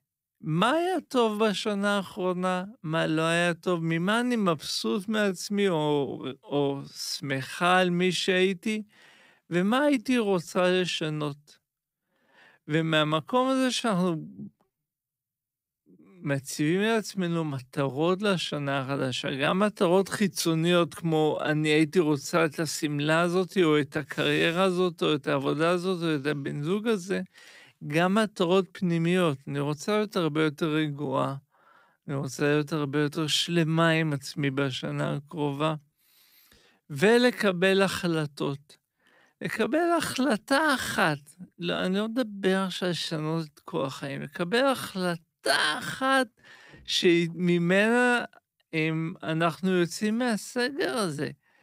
מה היה טוב בשנה האחרונה, מה לא היה טוב, ממה אני מבסוט מעצמי, או, או שמחה על מי שהייתי, ומה הייתי רוצה לשנות. ומהמקום הזה שאנחנו... מציבים לעצמנו מטרות לשנה החדשה, גם מטרות חיצוניות כמו אני הייתי רוצה את השמלה הזאתי או את הקריירה הזאת או את העבודה הזאת או את הבן זוג הזה, גם מטרות פנימיות, אני רוצה להיות הרבה יותר רגועה, אני רוצה להיות הרבה יותר שלמה עם עצמי בשנה הקרובה, ולקבל החלטות. לקבל החלטה אחת, לא, אני לא מדבר עכשיו את כוח החיים, לקבל החלטה אחת שממנה הם, אנחנו יוצאים מהסגר הזה.